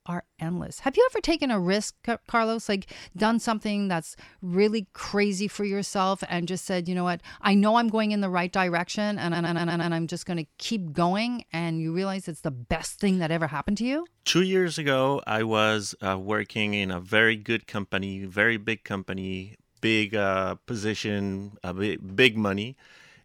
are endless. Have you ever taken a risk, Carlos? Like done something that's really crazy for yourself and just said, you know what? I know I'm going in the right direction and I'm just going to keep going. And you realize it's the best thing that ever happened to you? Two years ago, I was uh, working in a very good company, very big company, big uh, position, a b- big money